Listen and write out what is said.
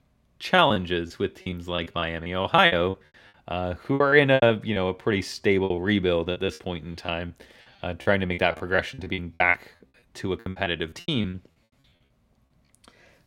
challenges with teams like Miami, Ohio uh, who are in a you know a pretty stable rebuild at this point in time uh, trying to make that progression to being back to a competitive team.